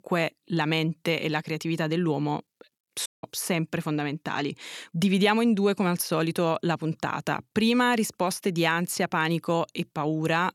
la mente e la creatività dell'uomo sono sempre fondamentali. Dividiamo in due come al solito la puntata. Prima risposte di ansia, panico e paura